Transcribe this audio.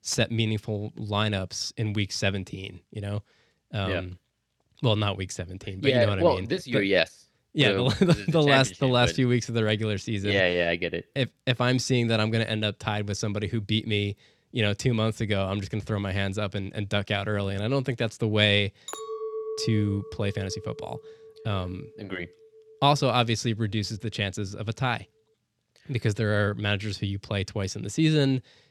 set meaningful lineups in week 17, you know? Um, yep. Well, not week 17, but yeah, you know what well, I mean? Well, this year, but, yes. Yeah, so, the, the, the, the last the last few weeks of the regular season. Yeah, yeah, I get it. If if I'm seeing that I'm gonna end up tied with somebody who beat me, you know, two months ago, I'm just gonna throw my hands up and, and duck out early. And I don't think that's the way to play fantasy football. Um I agree. Also obviously reduces the chances of a tie because there are managers who you play twice in the season.